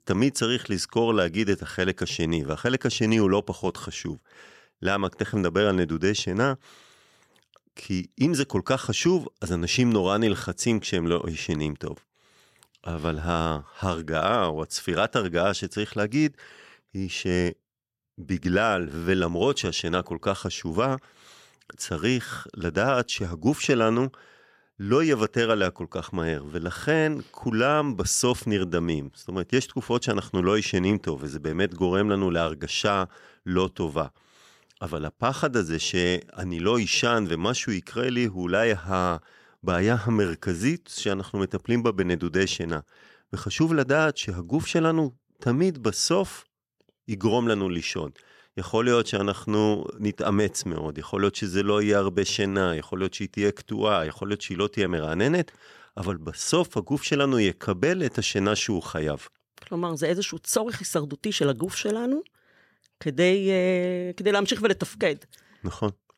תמיד צריך לזכור להגיד את החלק השני, והחלק השני הוא לא פחות חשוב. למה? תכף נדבר על נדודי שינה, כי אם זה כל כך חשוב, אז אנשים נורא נלחצים כשהם לא ישנים טוב. אבל ההרגעה או הצפירת הרגעה שצריך להגיד, היא שבגלל ולמרות שהשינה כל כך חשובה, צריך לדעת שהגוף שלנו... לא יוותר עליה כל כך מהר, ולכן כולם בסוף נרדמים. זאת אומרת, יש תקופות שאנחנו לא ישנים טוב, וזה באמת גורם לנו להרגשה לא טובה. אבל הפחד הזה שאני לא עישן ומשהו יקרה לי, הוא אולי הבעיה המרכזית שאנחנו מטפלים בה בנדודי שינה. וחשוב לדעת שהגוף שלנו תמיד בסוף יגרום לנו לישון. יכול להיות שאנחנו נתאמץ מאוד, יכול להיות שזה לא יהיה הרבה שינה, יכול להיות שהיא תהיה קטועה, יכול להיות שהיא לא תהיה מרעננת, אבל בסוף הגוף שלנו יקבל את השינה שהוא חייב. כלומר, זה איזשהו צורך הישרדותי של הגוף שלנו כדי, כדי להמשיך ולתפקד. נכון.